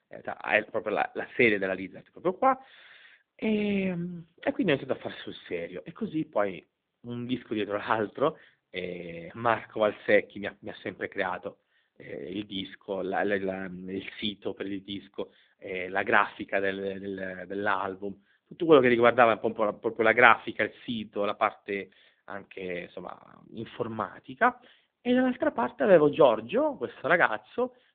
è proprio la, la sede della Lizard, è proprio qua, e, e quindi ho iniziato a fare sul serio. E così poi un disco dietro l'altro, eh, Marco Valsecchi mi ha, mi ha sempre creato eh, il disco, la, la, la, il sito per il disco, eh, la grafica del, del, dell'album, tutto quello che riguardava un po un po la, proprio la grafica, il sito, la parte anche insomma informatica. E dall'altra parte avevo Giorgio, questo ragazzo,